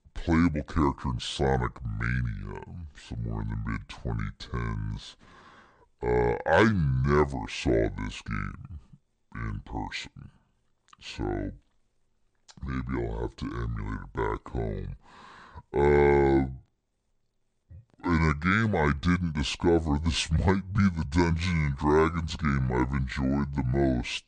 playable character in Sonic Mania somewhere in the mid-2010s. Uh, I never saw this game in person, so maybe I'll have to emulate it back home. Uh, in a game I didn't discover, this might be the Dungeons & Dragons game I've enjoyed the most.